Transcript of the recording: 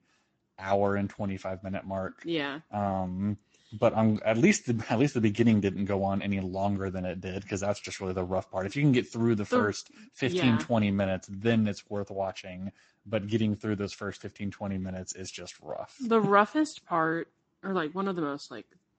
hour and 25 minute mark yeah um but i am at least the, at least the beginning didn't go on any longer than it did because that's just really the rough part if you can get through the, the first 15 yeah. 20 minutes then it's worth watching but getting through those first 15 20 minutes is just rough the roughest part or like one of the most like